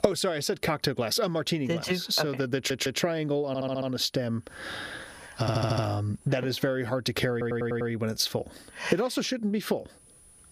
Oh, sorry, I said cocktail glass, a uh, martini Didn't glass. You? So okay. the, the triangle on a stem, um, that is very hard to carry when it's full. It also shouldn't be full. Uh,